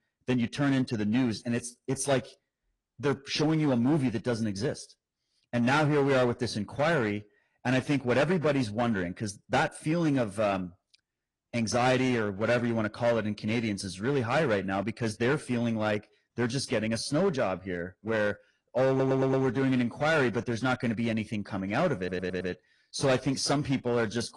then you turn into the news and it's it's like they're showing you a movie that doesn't exist and now here we are with this inquiry and i think what everybody's wondering because that feeling of um, anxiety or whatever you want to call it in canadians is really high right now because they're feeling like they're just getting a snow job here where oh we're doing an inquiry but there's not going to be anything coming out of it so, I think some people are just